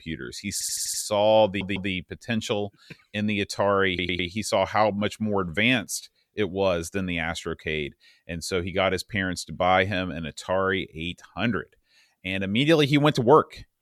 He saw the potential In the Atari, he saw how much more advanced it was than the Astrocade. And so he got his parents to buy him an Atari 800. And immediately he went to work.